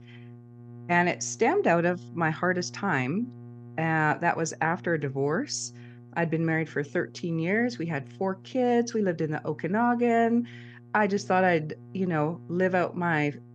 And it stemmed out of my hardest time. Uh, that was after a divorce. I'd been married for 13 years. We had four kids. We lived in the Okanagan. I just thought I'd, you know, live out my